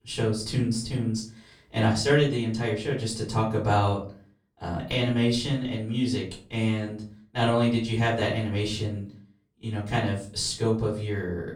shows tunes, tunes. And I started the entire show just to talk about uh, animation and music. And not only did you have that animation, you know, kind of scope of your